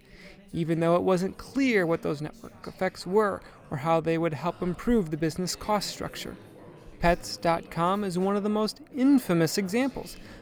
even though it wasn't clear what those network effects were or how they would help improve the business cost structure. Pets.com is one of the most infamous examples.